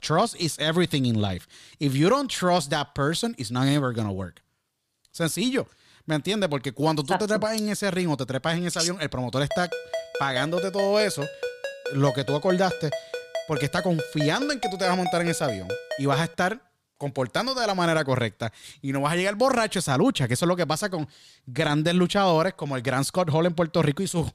Trust is everything in life. If you don't trust that person, it's not ever gonna work. Sencillo, ¿me entiendes? Porque cuando tú te trepas en ese ring o te trepas en ese avión, el promotor está pagándote todo eso, lo que tú acordaste, porque está confiando en que tú te vas a montar en ese avión y vas a estar. Comportándote de la manera correcta y no vas a llegar borracho a esa lucha, que eso es lo que pasa con grandes luchadores como el gran Scott Hall en Puerto Rico y sus